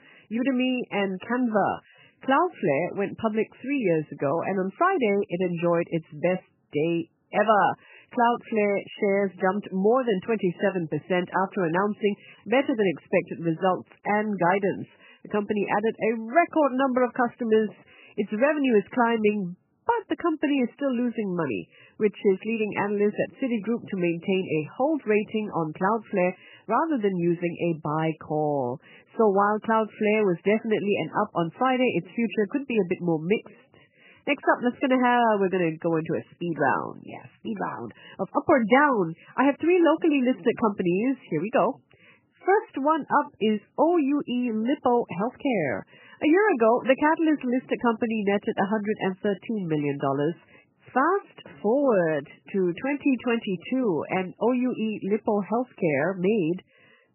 Udemy, and Canva. Cloudflare went public three years ago, and on Friday, it enjoyed its best day. Ever. Cloudflare shares jumped more than 27% after announcing better than expected results and guidance. The company added a record number of customers. Its revenue is climbing. But the company is still losing money, which is leading analysts at Citigroup to maintain a hold rating on Cloudflare rather than using a buy call. So while Cloudflare was definitely an up on Friday, its future could be a bit more mixed. Next up, let's gonna have, we're gonna go into a speed round. Yeah, speed round of up or down. I have three locally listed companies. Here we go. First one up is OUE Lipo Healthcare. A year ago, the catalyst listed company netted 113 million dollars. Fast forward to 2022 and OUE Lipo Healthcare made